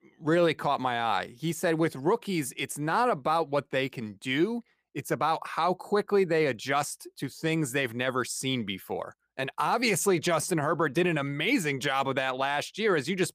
really caught my eye. He said, with rookies, it's not about what they can do, it's about how quickly they adjust to things they've never seen before. And obviously, Justin Herbert did an amazing job of that last year, as you just